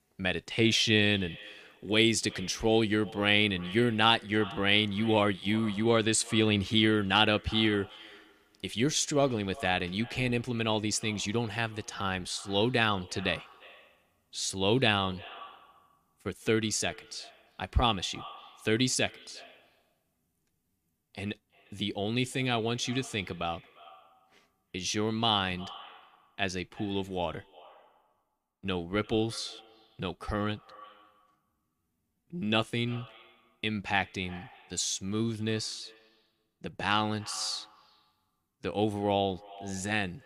meditation and Ways to control your brain, and you're not your brain. You are you. You are this feeling here, not up here. If you're struggling with that and you can't implement all these things, you don't have the time, slow down today. Slow down for 30 seconds. I promise you, 30 seconds. And the only thing I want you to think about is your mind as a pool of water. No ripples, no current nothing impacting the smoothness the balance the overall zen